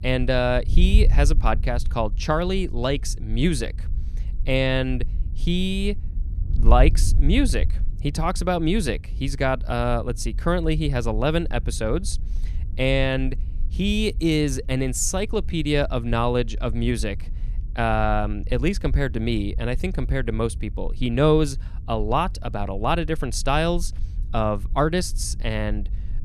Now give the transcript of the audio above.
And uh, he has a podcast called Charlie Likes Music. And he. Likes music. He talks about music. He's got, uh, let's see, currently he has 11 episodes and he is an encyclopedia of knowledge of music, um, at least compared to me, and I think compared to most people. He knows a lot about a lot of different styles of artists and